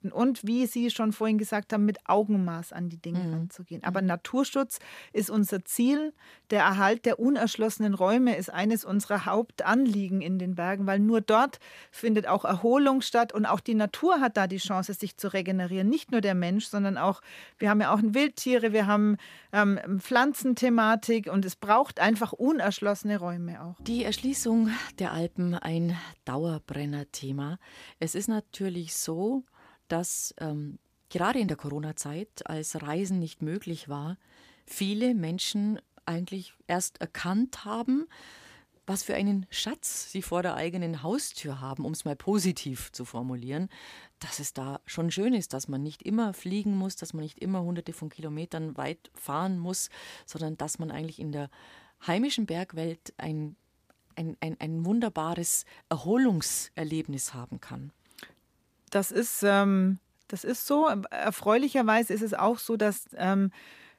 und wie Sie schon vorhin gesagt haben, mit Augenmaß an die Dinge mhm. anzugehen. Aber Naturschutz ist unser Ziel. Der Erhalt der unerschlossenen Räume ist eines unserer Hauptanliegen in den Bergen, weil nur dort findet auch Erholung statt und auch die Natur hat da die Chance, sich zu regenerieren. Nicht nur der Mensch, sondern auch wir haben ja auch ein Wildtiere, wir haben ähm, Pflanzenthematik und es braucht einfach unerschlossene Räume auch. Die Erschließung der Alpen, ein Dauerbrenner-Thema. Es ist natürlich so, dass ähm, gerade in der Corona-Zeit, als Reisen nicht möglich war, viele Menschen eigentlich erst erkannt haben, was für einen Schatz sie vor der eigenen Haustür haben, um es mal positiv zu formulieren. Dass es da schon schön ist, dass man nicht immer fliegen muss, dass man nicht immer hunderte von Kilometern weit fahren muss, sondern dass man eigentlich in der heimischen Bergwelt ein ein, ein, ein wunderbares Erholungserlebnis haben kann. Das ist, ähm, das ist so. Erfreulicherweise ist es auch so, dass. Ähm